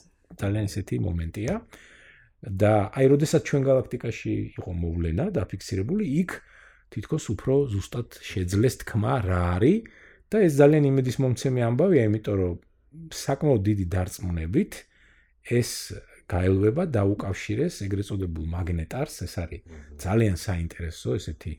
ძალიან ისეთი მომენტია. და აი, შესაძაც ჩვენ galaktikაში იყო მოვლენა დაფიქსირებული, იქ თითქოს უფრო ზუსტად შეძლეს თქმა რა არის და ეს ძალიან იმედის მომცემი ამბავია, იმიტომ რომ საკმაოდ დიდი დარწმუნებით ეს გაელვება, დაუკავშირეს ეგრეთ წოდებულ მაგნეტარს, ეს არის ძალიან საინტერესო ესეთი